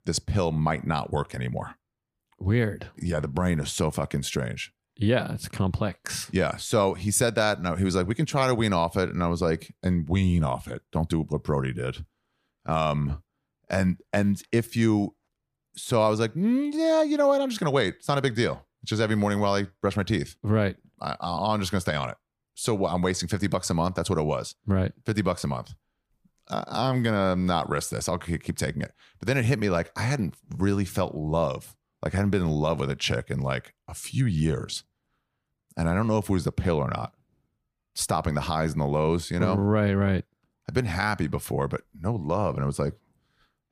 this pill might not work anymore weird yeah the brain is so fucking strange yeah it's complex yeah so he said that no he was like we can try to wean off it and i was like and wean off it don't do what brody did um and and if you so i was like mm, yeah you know what i'm just gonna wait it's not a big deal it's just every morning while i brush my teeth right I, i'm just gonna stay on it so i'm wasting 50 bucks a month that's what it was right 50 bucks a month I, i'm gonna not risk this i'll keep taking it but then it hit me like i hadn't really felt love like I hadn't been in love with a chick in like a few years. And I don't know if it was the pill or not stopping the highs and the lows, you know. Right, right. I've been happy before, but no love. And I was like,